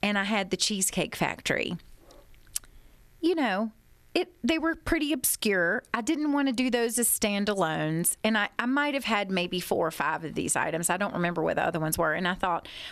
and I had the Cheesecake Factory. You know, it they were pretty obscure. I didn't want to do those as standalones. And I, I might have had maybe four or five of these items. I don't remember where the other ones were. And I thought,